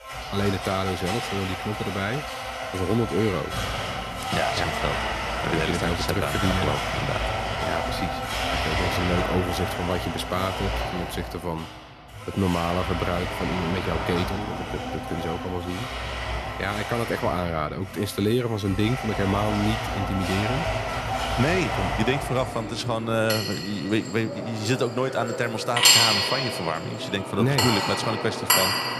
Alleen de tado zelf, zonder die knoppen erbij. was 100 euro. Ja, zijn ja. geld. En je een te geloof ik, inderdaad. Ja, precies. En dan krijg je ook nog eens een leuk overzicht van wat je bespaard hebt. ten opzichte van het normale verbruik van iemand met jouw ketel. Want dat, heb, dat kunnen ze ook allemaal zien. Ja, ik kan het echt wel aanraden. Ook het installeren van zo'n ding vond ik helemaal niet intimiderend. Nee, je denkt vooraf van het is gewoon. Uh, je, je zit ook nooit aan de thermostaatkranen van je verwarming. Dus je denkt van dat nee. is moeilijk. Maar het is gewoon een kwestie van.